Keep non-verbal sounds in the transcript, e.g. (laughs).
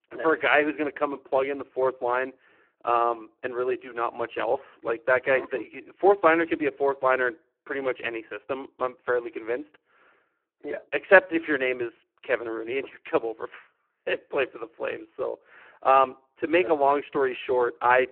For nah. a guy who's going to come and plug in the fourth line, um, and really do not much else like that guy, mm-hmm. the fourth liner can be a fourth liner in pretty much any system. I'm fairly convinced. Yeah, except if your name is Kevin Rooney and you come over for, (laughs) and play for the Flames. So, um, to make yeah. a long story short, I